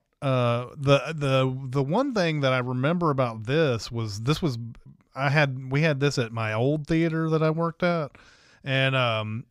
the The one thing that I remember about this was this was I had we had this at my old theater that I worked at. And um,